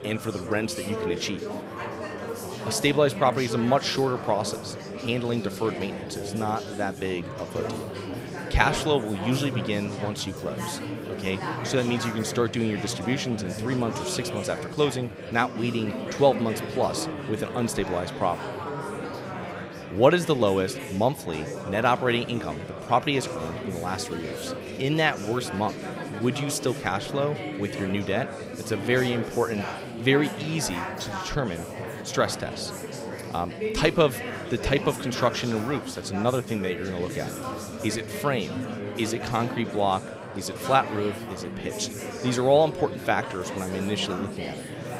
And for the rents that you can achieve, a stabilized property is a much shorter process handling deferred maintenance. It's not that big of a deal. Cash flow will usually begin once you close. Okay, so that means you can start doing your distributions in three months or six months after closing, not waiting 12 months plus with an unstabilized property. What is the lowest monthly net operating income the property has earned in the last three years? In that worst month, would you still cash flow with your new debt? That's a very important, very easy to determine stress test. Um, type of the type of construction and roofs. That's another thing that you're going to look at. Is it frame? Is it concrete block? Is it flat roof? Is it pitched? These are all important factors when I'm initially looking at it,